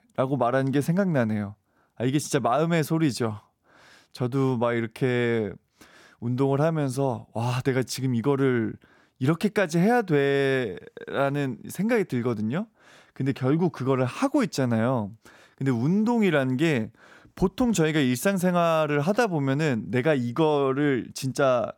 라고 말하는 게 생각나네요. 아 이게 진짜 마음의 소리죠 저도 막 이렇게 운동을 하면서 와 내가 지금 이거를 이렇게까지 해야 돼 라는 생각이 들거든요 근데 결국 그거를 하고 있잖아요 근데 운동이라는 게 보통 저희가 일상생활을 하다 보면은 내가 이거를 진짜